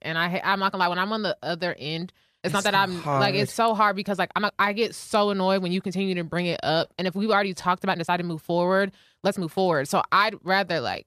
and I I'm not gonna lie. When I'm on the other end, it's, it's not that so I'm hard. like it's so hard because like I'm not, I get so annoyed when you continue to bring it up. And if we've already talked about it and decided to move forward, let's move forward. So I'd rather